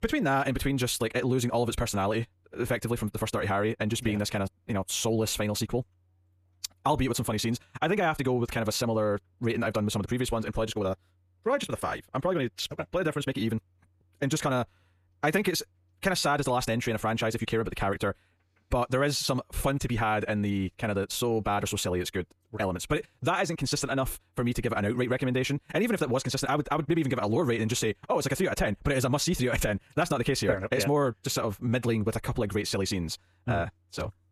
between that and between just like it losing all of its personality effectively from the first Dirty Harry and just being yeah. this kind of you know soulless final sequel albeit with some funny scenes i think i have to go with kind of a similar rating that i've done with some of the previous ones and probably just go with a probably just with a five i'm probably going to play okay. the difference make it even and just kind of i think it's kind of sad as the last entry in a franchise if you care about the character but there is some fun to be had in the kind of the so bad or so silly it's good right. elements but it, that isn't consistent enough for me to give it an outright recommendation. And even if that was consistent, I would I would maybe even give it a lower rate and just say, oh, it's like a three out of ten, but it is a must see three out of ten. That's not the case here. It's yeah. more just sort of middling with a couple of great silly scenes. Mm-hmm. Uh so